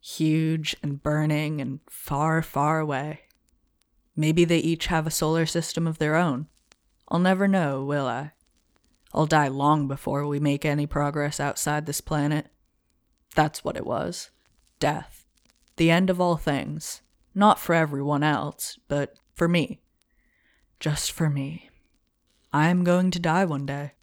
Huge and burning and far, far away. Maybe they each have a solar system of their own. I'll never know, will I? I'll die long before we make any progress outside this planet. That's what it was. Death. The end of all things, not for everyone else, but for me. Just for me. I am going to die one day.